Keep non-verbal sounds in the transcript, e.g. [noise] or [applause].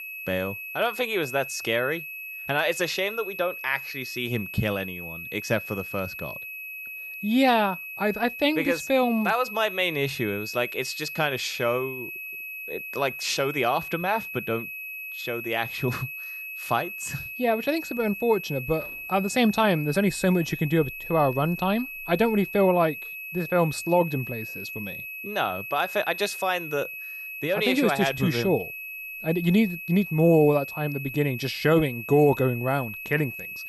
Bale. I don't think he was that scary. And I, it's a shame that we don't actually see him kill anyone except for the first god. Yeah, I I think because this film. That was my main issue. It was like, it's just kind of show it, like show the aftermath, but don't show the actual [laughs] fights. Yeah, which I think is a bit unfortunate. But at the same time, there's only so much you can do with a two hour runtime. I don't really feel like. This film slogged in places for me. No, but I, fe- I just find that the only I issue think it was just I had with sure. him- you need you need more of that time at the beginning, just showing Gore going around killing things.